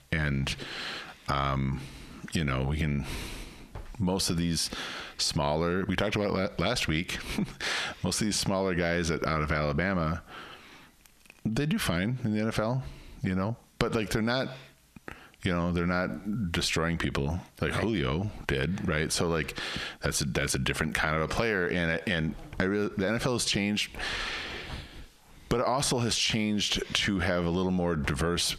and um you know we can most of these smaller we talked about it la- last week most of these smaller guys at, out of alabama they do fine in the nfl you know but like they're not you know they're not destroying people like right. julio did right so like that's a that's a different kind of a player and a, and I really, the nfl has changed, but it also has changed to have a little more diverse